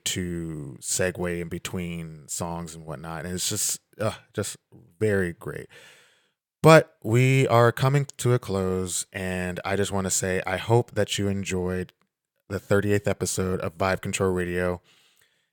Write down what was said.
to segue in between songs and whatnot and it's just uh, just very great but we are coming to a close and I just want to say I hope that you enjoyed the 38th episode of vibe control radio